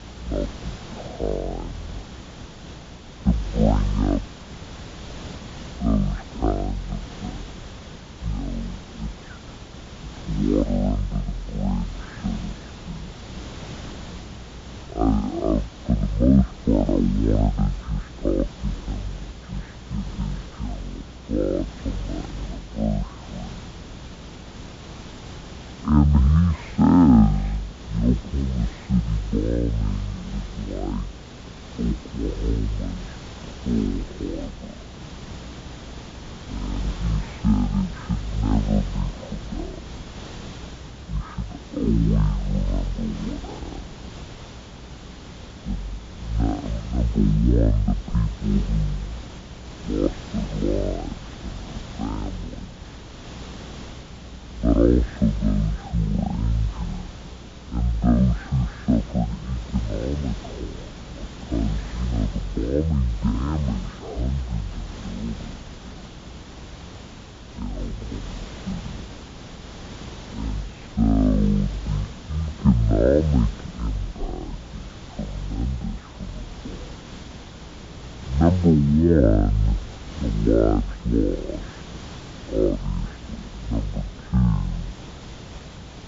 not the time to bring up those kinds of things. You know It's, it's water under the bridge, so to speak. I, I, for the most part, i wanted to just talk to him to just get his general thoughts on the anniversary. And, and he says the oklahoma city bombing is like oklahoma's pearl harbor. and he said it should never be forgotten. we should always remember what happened. The, n- number one, the people who lost their lives and their families, but also those who were injured and those who suffered economic harm because, you know, the bombing damaged hundreds of buildings downtown in mm-hmm. oklahoma city. And so the economic impact is tremendous from the bombing. Number one, the lives lost, obviously. Number two,